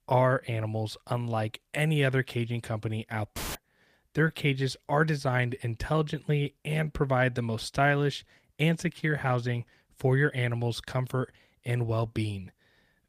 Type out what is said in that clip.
are animals unlike any other caging company out there their cages are designed intelligently and provide the most stylish and secure housing for your animals comfort and well-being